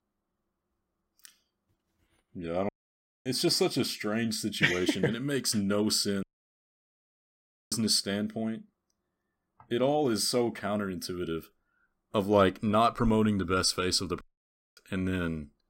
Yeah, I don't It's just such a strange situation, and it makes no sense business standpoint. It all is so counterintuitive of like not promoting the best face of the product and then